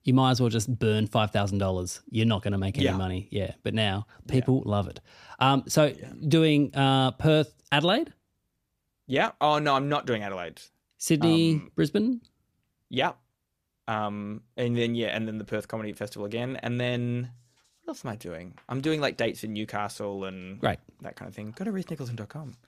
you might as well just burn five thousand dollars. you're not gonna make any yeah. money, yeah, but now people yeah. love it um so yeah. doing uh Perth Adelaide yeah, oh no, I'm not doing adelaide Sydney um, Brisbane yeah um and then yeah, and then the Perth Comedy festival again and then. Else am I doing? I'm doing like dates in Newcastle and right. that kind of thing. Go to com.